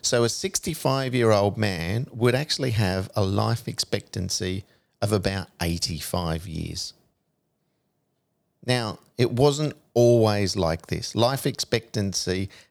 So a 65 year old man would actually have a life expectancy of about 85 years. Now, it wasn't always like this. Life expectancy